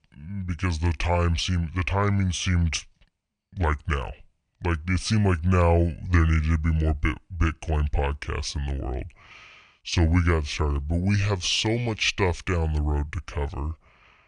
because the time seemed the timing seemed like now like it seemed like now there needed to be more bitcoin podcasts in the world so we got started but we have so much stuff down the road to cover